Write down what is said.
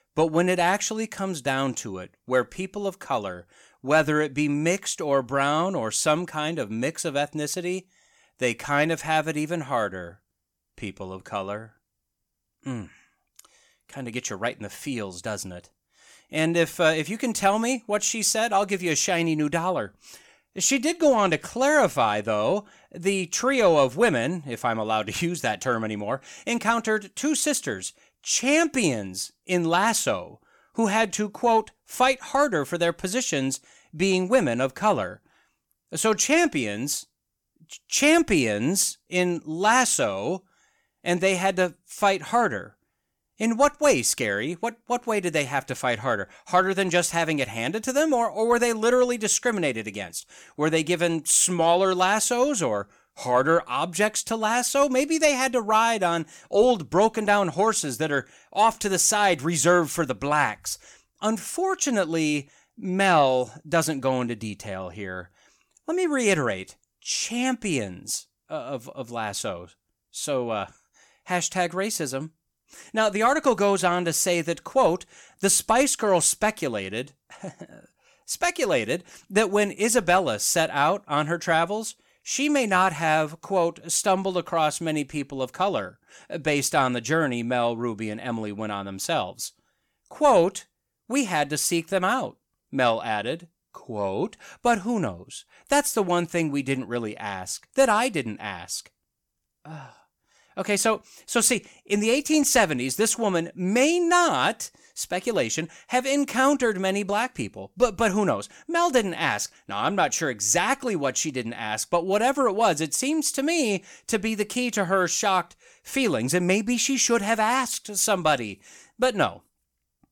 But when it actually comes down to it, where people of color, whether it be mixed or brown or some kind of mix of ethnicity, they kind of have it even harder. People of color mm. kind of gets you right in the feels, doesn't it and if uh, If you can tell me what she said, I'll give you a shiny new dollar. She did go on to clarify, though, the trio of women, if I'm allowed to use that term anymore, encountered two sisters, champions in lasso, who had to, quote, fight harder for their positions being women of color. So champions, ch- champions in lasso, and they had to fight harder in what way scary what, what way did they have to fight harder harder than just having it handed to them or, or were they literally discriminated against were they given smaller lassos or harder objects to lasso maybe they had to ride on old broken down horses that are off to the side reserved for the blacks unfortunately mel doesn't go into detail here let me reiterate champions of, of, of lassos so uh, hashtag racism now, the article goes on to say that, quote, the Spice Girl speculated, speculated that when Isabella set out on her travels, she may not have, quote, stumbled across many people of color, based on the journey Mel, Ruby, and Emily went on themselves. Quote, we had to seek them out, Mel added, quote, but who knows? That's the one thing we didn't really ask, that I didn't ask. Uh. Okay, so, so see, in the eighteen seventies, this woman may not, speculation, have encountered many black people. But but who knows? Mel didn't ask. Now I'm not sure exactly what she didn't ask, but whatever it was, it seems to me to be the key to her shocked feelings, and maybe she should have asked somebody. But no.